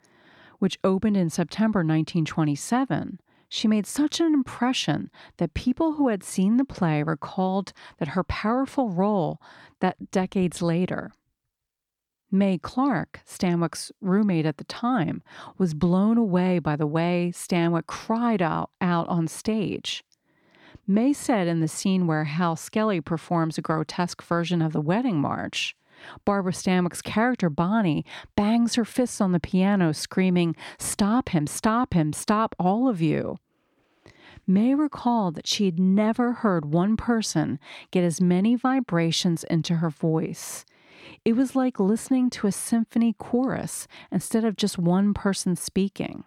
which opened in September 1927, she made such an impression that people who had seen the play recalled that her powerful role that decades later May Clark Stanwick's roommate at the time was blown away by the way Stanwick cried out, out on stage. May said in the scene where Hal Skelly performs a grotesque version of the wedding march Barbara Stammock’s character Bonnie, bangs her fists on the piano, screaming, "Stop him! Stop him! Stop all of you!" May recalled that she had never heard one person get as many vibrations into her voice. It was like listening to a symphony chorus instead of just one person speaking